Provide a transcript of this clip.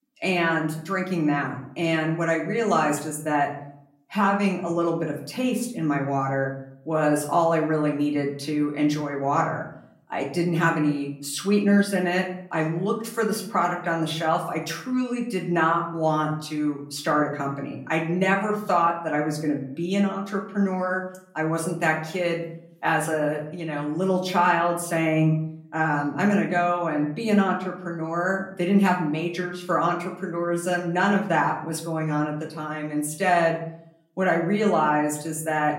and drinking that and what i realized is that having a little bit of taste in my water was all i really needed to enjoy water i didn't have any sweeteners in it i looked for this product on the shelf i truly did not want to start a company i never thought that i was going to be an entrepreneur i wasn't that kid as a you know little child saying um, i'm going to go and be an entrepreneur they didn't have majors for entrepreneurism. none of that was going on at the time instead what i realized is that